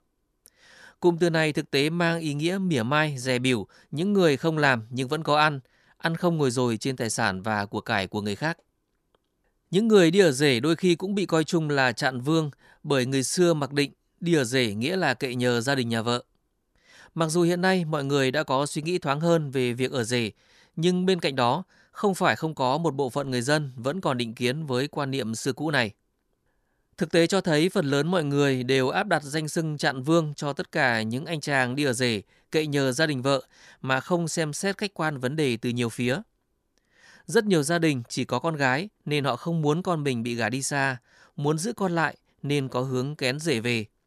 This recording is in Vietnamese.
Cụm từ này thực tế mang ý nghĩa mỉa mai, dè biểu, những người không làm nhưng vẫn có ăn, ăn không ngồi rồi trên tài sản và của cải của người khác. Những người đi ở rể đôi khi cũng bị coi chung là trạn vương bởi người xưa mặc định đi ở rể nghĩa là kệ nhờ gia đình nhà vợ. Mặc dù hiện nay mọi người đã có suy nghĩ thoáng hơn về việc ở rể, nhưng bên cạnh đó, không phải không có một bộ phận người dân vẫn còn định kiến với quan niệm xưa cũ này. Thực tế cho thấy phần lớn mọi người đều áp đặt danh xưng chặn vương cho tất cả những anh chàng đi ở rể, kệ nhờ gia đình vợ mà không xem xét khách quan vấn đề từ nhiều phía. Rất nhiều gia đình chỉ có con gái nên họ không muốn con mình bị gả đi xa, muốn giữ con lại nên có hướng kén rể về.